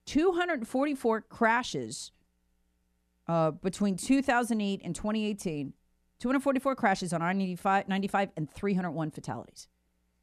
crashes uh, between 2008 and 2018, 244 crashes on i 95, and 301 fatalities.